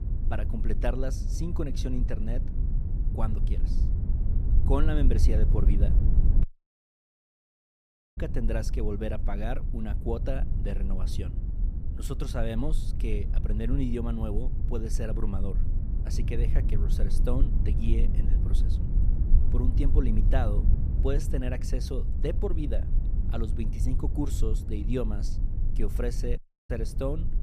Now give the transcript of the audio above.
para completarlas sin conexión a internet cuando quieras. Con la membresía de por vida puedes nunca tendrás que volver a pagar una cuota de renovación. Nosotros sabemos que aprender un idioma nuevo puede ser abrumador, así que deja que Rosetta Stone te guíe en el proceso. Por un tiempo limitado puedes tener acceso de por vida a los 25 cursos de idiomas que ofrece Roser Stone